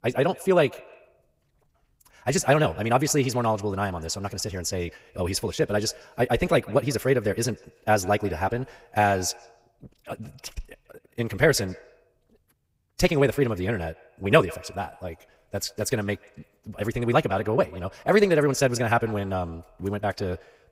I I don't feel like I just I don't know. I mean, obviously he's more knowledgeable than I am on this, so I'm not gonna sit here and say, Oh, he's full of shit. But I just I, I think like what he's afraid of there isn't as likely to happen as in comparison, taking away the freedom of the internet, we know the effects of that. Like, that's that's gonna make everything that we like about it go away. You know, everything that everyone said was gonna happen when um, we went back to